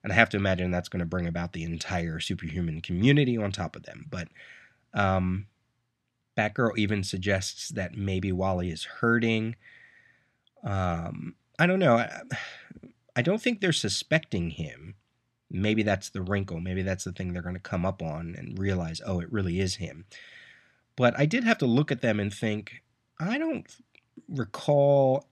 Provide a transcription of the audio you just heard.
And I have to imagine that's going to bring about the entire superhuman community on top of them, but. Um, Batgirl even suggests that maybe Wally is hurting. um, I don't know. I, I don't think they're suspecting him. Maybe that's the wrinkle. Maybe that's the thing they're going to come up on and realize oh, it really is him. But I did have to look at them and think I don't recall